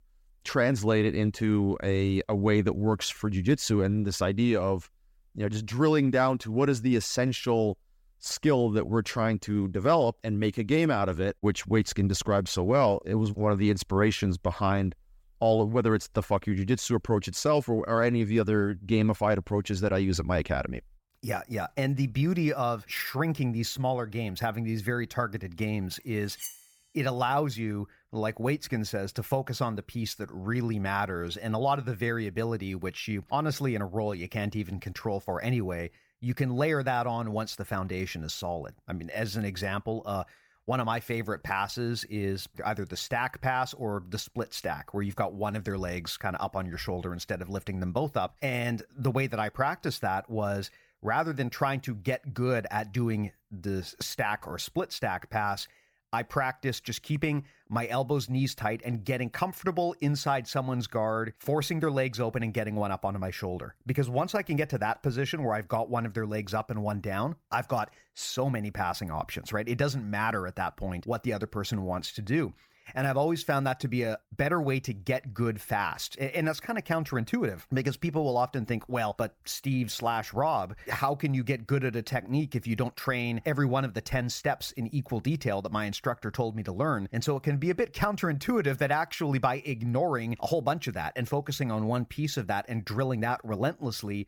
translate it into a, a way that works for jiu And this idea of, you know, just drilling down to what is the essential. Skill that we're trying to develop and make a game out of it, which Waitskin describes so well. It was one of the inspirations behind all of whether it's the fuck your approach itself or, or any of the other gamified approaches that I use at my academy. Yeah, yeah, and the beauty of shrinking these smaller games, having these very targeted games, is it allows you, like Waitskin says, to focus on the piece that really matters, and a lot of the variability, which you honestly in a role you can't even control for anyway. You can layer that on once the foundation is solid. I mean, as an example, uh, one of my favorite passes is either the stack pass or the split stack, where you've got one of their legs kind of up on your shoulder instead of lifting them both up. And the way that I practiced that was rather than trying to get good at doing the stack or split stack pass. I practice just keeping my elbows, knees tight and getting comfortable inside someone's guard, forcing their legs open and getting one up onto my shoulder. Because once I can get to that position where I've got one of their legs up and one down, I've got so many passing options, right? It doesn't matter at that point what the other person wants to do. And I've always found that to be a better way to get good fast. And that's kind of counterintuitive because people will often think, well, but Steve slash Rob, how can you get good at a technique if you don't train every one of the 10 steps in equal detail that my instructor told me to learn? And so it can be a bit counterintuitive that actually by ignoring a whole bunch of that and focusing on one piece of that and drilling that relentlessly,